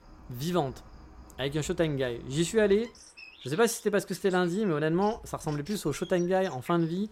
vivante, avec un shotengai. J'y suis allé, je ne sais pas si c'était parce que c'était lundi, mais honnêtement ça ressemblait plus au shotengai en fin de vie